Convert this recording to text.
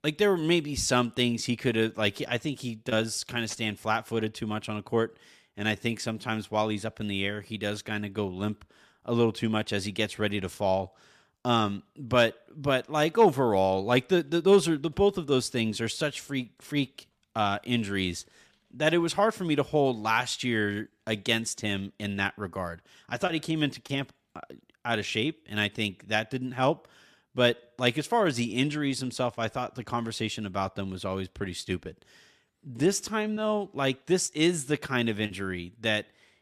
like there were maybe some things he could have, like I think he does kind of stand flat footed too much on a court. And I think sometimes while he's up in the air, he does kind of go limp a little too much as he gets ready to fall. Um, but but like overall, like the, the those are the both of those things are such freak freak uh, injuries that it was hard for me to hold last year against him in that regard. I thought he came into camp out of shape, and I think that didn't help. But like as far as the injuries himself, I thought the conversation about them was always pretty stupid. This time though, like this is the kind of injury that